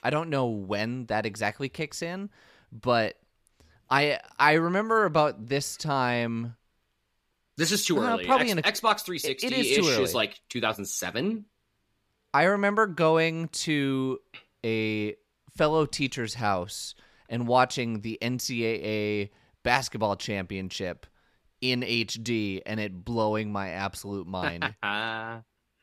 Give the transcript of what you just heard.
I don't know when that exactly kicks in, but I I remember about this time. This is too early. Uh, probably an Xbox 360. It is too early. Is Like 2007. I remember going to a fellow teacher's house and watching the NCAA basketball championship. In HD and it blowing my absolute mind.